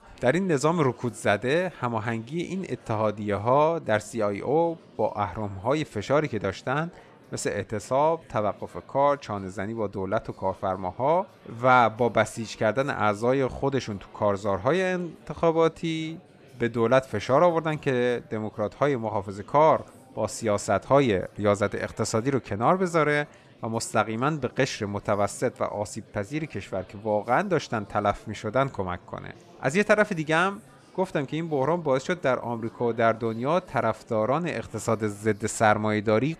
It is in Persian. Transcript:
در این نظام رکود زده هماهنگی این اتحادیه ها در CIO با اهرم‌های های فشاری که داشتند مثل اعتصاب، توقف کار، چانه زنی با دولت و کارفرماها و با بسیج کردن اعضای خودشون تو کارزارهای انتخاباتی به دولت فشار آوردن که دموکراتهای محافظ کار با سیاستهای ریاضت اقتصادی رو کنار بذاره و مستقیما به قشر متوسط و آسیب پذیر کشور که واقعا داشتن تلف می شدن کمک کنه از یه طرف دیگه هم گفتم که این بحران باعث شد در آمریکا و در دنیا طرفداران اقتصاد ضد سرمایهداری